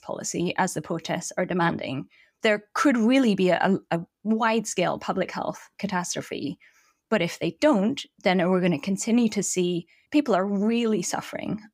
policy as the protests are demanding, there could really be a, a wide scale public health catastrophe. But if they don't, then we're going to continue to see people are really suffering